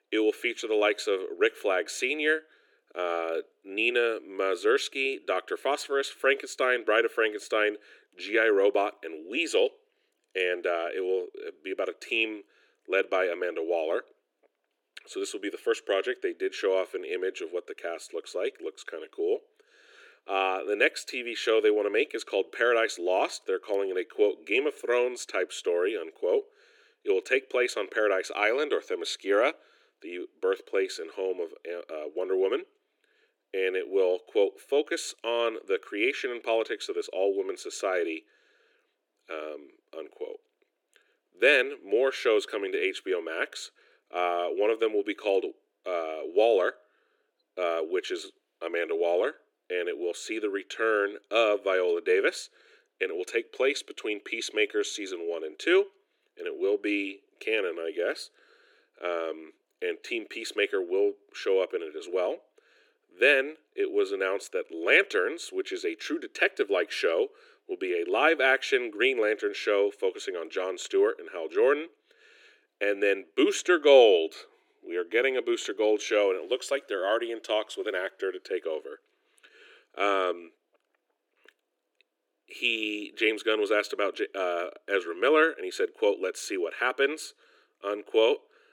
It will feature the likes of Rick Flag Sr., uh, Nina Mazursky, Dr. Phosphorus, Frankenstein, Bride of Frankenstein. GI Robot and Weasel, and uh, it will be about a team led by Amanda Waller. So this will be the first project they did show off an image of what the cast looks like. Looks kind of cool. Uh, the next TV show they want to make is called Paradise Lost. They're calling it a quote Game of Thrones type story unquote. It will take place on Paradise Island or Themyscira, the birthplace and home of uh, Wonder Woman. And it will quote focus on the creation and politics of this all-women society. Um, unquote. Then more shows coming to HBO Max. Uh, one of them will be called uh, Waller, uh, which is Amanda Waller, and it will see the return of Viola Davis. And it will take place between Peacemakers season one and two. And it will be canon, I guess. Um, and Team Peacemaker will show up in it as well. Then it was announced that Lanterns, which is a true detective-like show, will be a live-action Green Lantern show focusing on John Stewart and Hal Jordan. And then Booster Gold, we are getting a Booster Gold show, and it looks like they're already in talks with an actor to take over. Um, he James Gunn was asked about J- uh, Ezra Miller, and he said, "quote Let's see what happens," unquote.